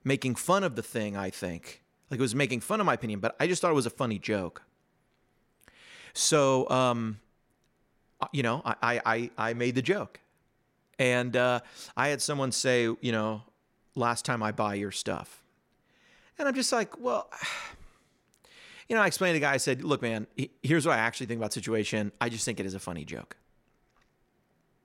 making fun of the thing I think. Like it was making fun of my opinion, but I just thought it was a funny joke. So, um you know, I I I made the joke. And uh, I had someone say, you know, last time I buy your stuff. And I'm just like, "Well, You know, I explained to the guy. I said, "Look, man, here's what I actually think about the situation. I just think it is a funny joke."